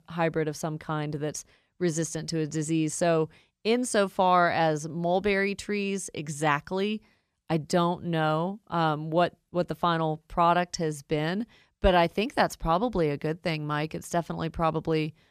hybrid of some kind that's resistant to a disease. So, insofar as mulberry trees, exactly, I don't know um, what what the final product has been, but I think that's probably a good thing, Mike. It's definitely probably